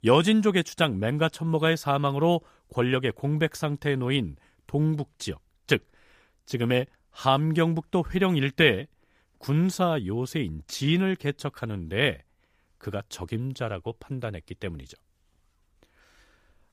여진족의 주장 맹가천모가의 사망으로 권력의 공백 상태에 놓인 동북지역 즉 지금의 함경북도 회령 일대 군사 요새인 진을 개척하는데 그가 적임자라고 판단했기 때문이죠.